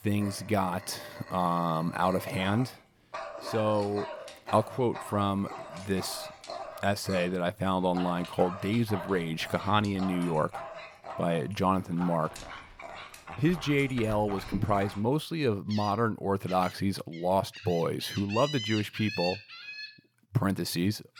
things got um, out of hand. So I'll quote from this essay that I found online called Days of Rage Kahani in New York by Jonathan Mark. His JDL was comprised mostly of modern orthodoxy's lost boys who loved the Jewish people, parentheses,